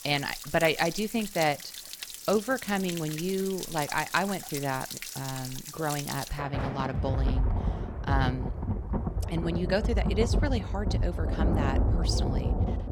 and I, but I, I do think that. Overcoming when you like, I, I went through that um, growing up having a lot of bullying. Um, and when you go through that, it is really hard to overcome that personally